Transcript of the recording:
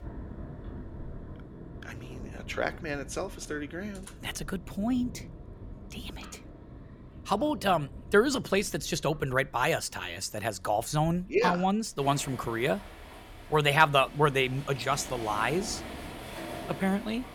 I mean, a TrackMan itself is 30 grand. That's a good point. Damn it. How about um? there is a place that's just opened right by us, Tyus, that has golf zone yeah. ones, the ones from Korea, where they have the, where they adjust the lies, apparently.